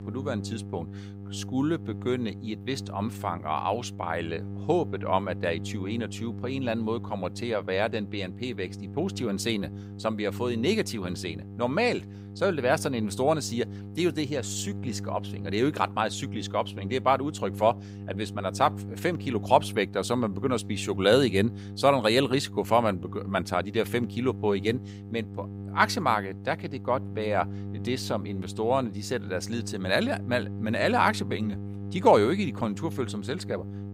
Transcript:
på nuværende tidspunkt, skulle begynde i et vist omfang at afspejle håbet om, at der i 2021 på en eller anden måde kommer til at være den BNP-vækst i positiv henseende, som vi har fået i negativ henseende. Normalt, så vil det være sådan, at investorerne siger, det er jo det her cykliske opsving, og det er jo ikke ret meget cyklisk opsving, det er bare et udtryk for, at hvis man har tabt 5 kg kropsvægt, og så man begynder at spise chokolade igen, så er der en reel risiko for, at man, begyndt, man tager de der 5 kilo på igen, men på aktiemarkedet, der kan det godt være det, som investorerne de sætter deres lid til. Men alle, men alle de går jo ikke i de konjunkturfølsomme selskaber.